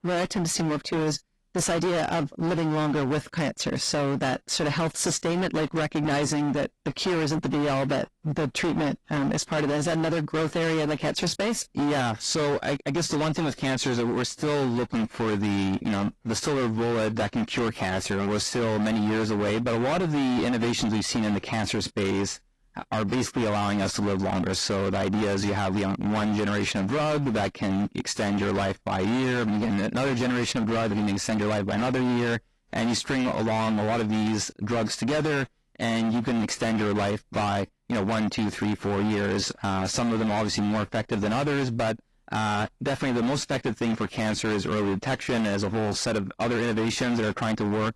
what i tend to see more of too is this idea of living longer with cancer, so that sort of health sustainment, like recognizing that the cure isn't the be all, but the treatment um, is part of that, is that another growth area in the cancer space? Yeah. So I, I guess the one thing with cancer is that we're still looking for the you know the silver bullet that can cure cancer, and we're still many years away. But a lot of the innovations we've seen in the cancer space are basically allowing us to live longer so the idea is you have one generation of drug that can extend your life by a year and you get another generation of drug that can extend your life by another year and you string along a lot of these drugs together and you can extend your life by you know one two three four years uh, some of them are obviously more effective than others but uh, definitely the most effective thing for cancer is early detection and there's a whole set of other innovations that are trying to